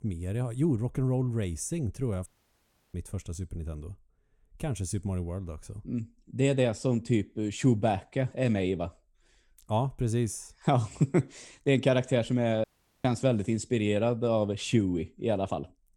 mer jag har. Jo, Rock'n'Roll Racing tror jag mitt första Super Nintendo. Kanske Super Mario World också. Mm. Det är det som typ Chewbacca är med i va? Ja, precis. Ja. Det är en karaktär som är, känns väldigt inspirerad av Chewie i alla fall.